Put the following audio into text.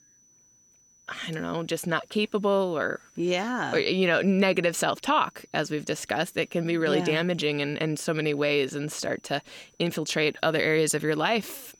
I don't know, just not capable or, yeah, or, you know, negative self-talk, as we've discussed, that can be really yeah. damaging in, in so many ways and start to infiltrate other areas of your life.